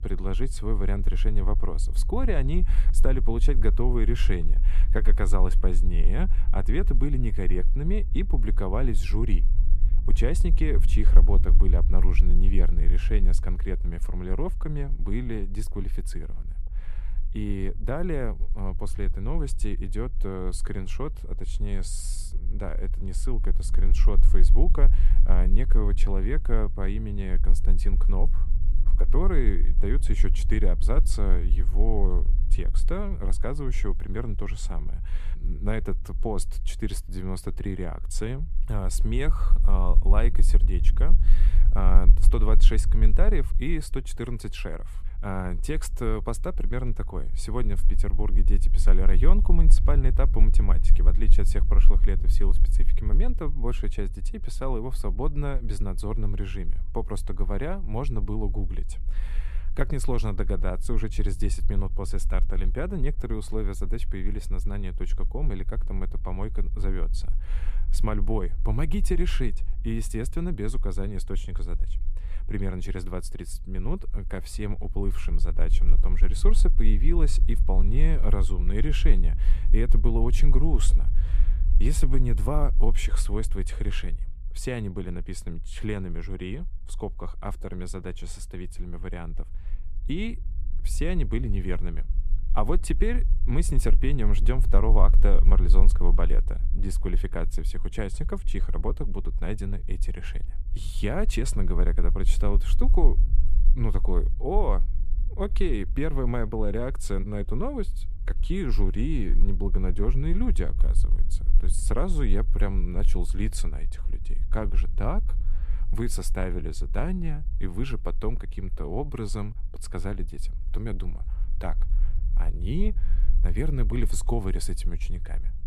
предложить свой вариант решения вопроса. Вскоре они стали получать готовые решения. Как оказалось позднее, ответы были некорректными и публиковались в жюри, Участники, в чьих работах были обнаружены неверные решения с конкретными формулировками, были дисквалифицированы. И далее, после этой новости, идет скриншот, а точнее, с... да, это не ссылка, это скриншот Фейсбука а некого человека по имени Константин Кноп, в которой даются еще четыре абзаца его текста, рассказывающего примерно то же самое. На этот пост 493 реакции, Смех, лайк и сердечко. 126 комментариев и 114 шеров. Текст поста примерно такой. Сегодня в Петербурге дети писали районку муниципальный этап по математике. В отличие от всех прошлых лет и в силу специфики момента, большая часть детей писала его в свободно-безнадзорном режиме. Попросту говоря, можно было гуглить. Как несложно догадаться, уже через 10 минут после старта Олимпиады некоторые условия задач появились на знание.ком или как там эта помойка зовется. С мольбой «Помогите решить!» и, естественно, без указания источника задач. Примерно через 20-30 минут ко всем уплывшим задачам на том же ресурсе появилось и вполне разумное решение. И это было очень грустно, если бы не два общих свойства этих решений. Все они были написаны членами жюри, в скобках авторами, задачи составителями вариантов. И все они были неверными. А вот теперь мы с нетерпением ждем второго акта марлезонского балета. Дисквалификации всех участников, в чьих работах будут найдены эти решения. Я, честно говоря, когда прочитал эту штуку, ну такой, о, окей, первая моя была реакция на эту новость — Какие жюри неблагонадежные люди, оказывается. То есть сразу я прям начал злиться на этих людей. Как же так? Вы составили задание, и вы же потом каким-то образом подсказали детям. Потом я думаю, так они, наверное, были в сговоре с этими учениками.